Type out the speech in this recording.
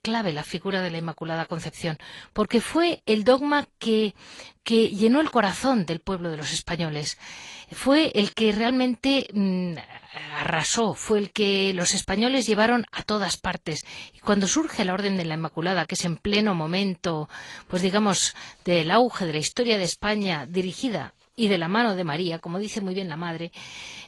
clave la figura de la Inmaculada Concepción porque fue el dogma que, que llenó el corazón del pueblo de los españoles. Fue el que realmente mm, arrasó, fue el que los españoles llevaron a todas partes. Y cuando surge la Orden de la Inmaculada, que se. En pleno momento, pues digamos, del auge de la historia de España, dirigida y de la mano de María, como dice muy bien la madre,